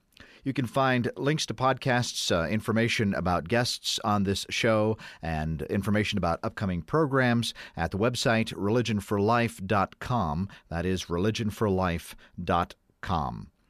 you can find links to podcasts, uh, information about guests on this show and information about upcoming programs at the website religionforlife.com, that is religionforlife.com.